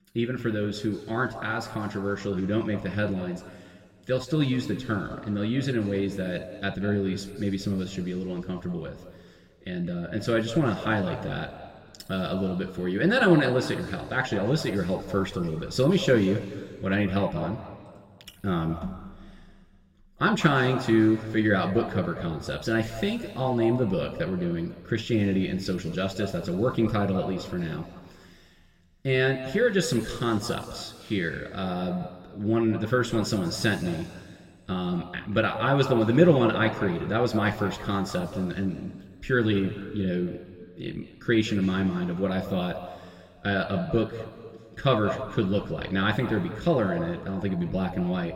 even for those who aren't as controversial who don't make the headlines they'll still use the term and they'll use it in ways that at the very least maybe some of us should be a little uncomfortable with and, uh, and so i just want to highlight that a little bit for you, and then I want to elicit your help. Actually, I'll elicit your help first a little bit. So let me show you what I need help on. Um, I'm trying to figure out book cover concepts, and I think I'll name the book that we're doing "Christianity and Social Justice." That's a working title, at least for now. And here are just some concepts. Here, uh, one, the first one, someone sent me, um, but I, I was the one. The middle one, I created. That was my first concept, and and purely, you know creation in my mind of what i thought a book cover could look like now i think there'd be color in it i don't think it'd be black and